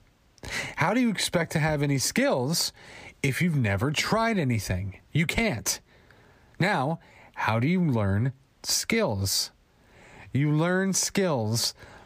How do you expect to have any skills if you've never tried anything? You can't. Now, how do you learn? Skills. You learn skills